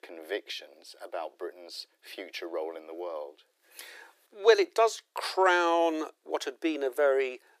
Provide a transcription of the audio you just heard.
convictions about Britain's future role in the world? Well, it does crown what had been a very